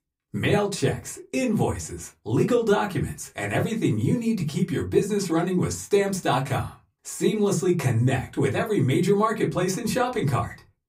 Mail checks, invoices, legal documents, and everything you need to keep your business running with Stamps.com seamlessly connect with every major marketplace and shopping cart.